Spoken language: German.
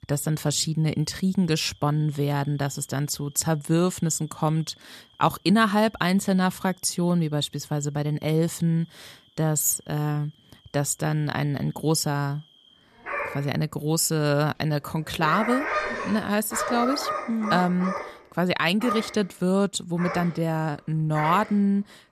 dass dann verschiedene Intrigen gesponnen werden, dass es dann zu Zerwürfnissen kommt, auch innerhalb einzelner Fraktionen, wie beispielsweise bei den Elfen, dass, äh, dass dann ein, ein großer, quasi eine große, eine Konklave heißt es, glaube ich, hm. ähm, quasi eingerichtet wird, womit dann der Norden